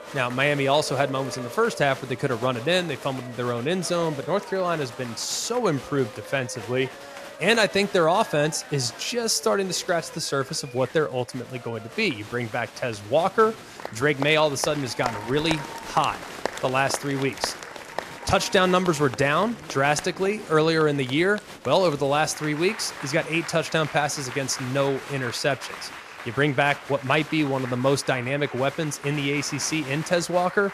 Now, Miami also had moments in the first half where they could have run it in, they fumbled their own end zone, but North Carolina's been so improved defensively. And I think their offense is just starting to scratch the surface of what they're ultimately going to be. You bring back Tez Walker, Drake May all of a sudden has gotten really hot the last three weeks touchdown numbers were down drastically earlier in the year. Well, over the last three weeks, he's got eight touchdown passes against no interceptions. You bring back what might be one of the most dynamic weapons in the ACC in Tez Walker,